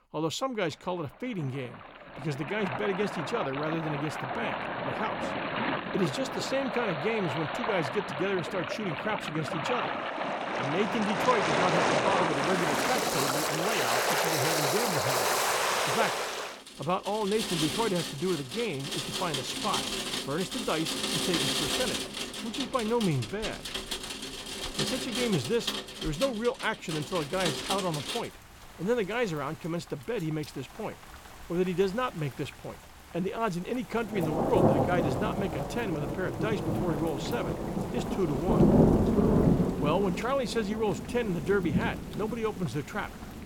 although some guys call it a fading game, because the guys bet against each other rather than against the bank or house. It is just the same kind of game as when two guys get together and start shooting craps against each other. And Nathan Detroit does not have to bother with a regular crap table and layout such as they have in gambling houses. In fact, about all Nathan Detroit has to do with a game is to find a spot. Furnish the dice and take his percentage, which is by no means bad. In such a game as this, there is no real action until a guy is out on a point, and then the guys around commence to bet he makes this point, or that he does not make this point, and the odds in any country in the world that a guy does not make a ten with a pair of dice before he rolls seven is two to one. Well, when Charlie says he rolls ten in the Derby hat, nobody opens their trap,